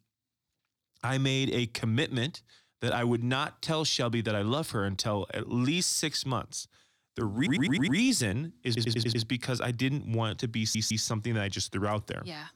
I made a commitment that I would not tell Shelby that I love her until at least six months. The reason is because I didn't want it to be something that I just threw out there. yeah,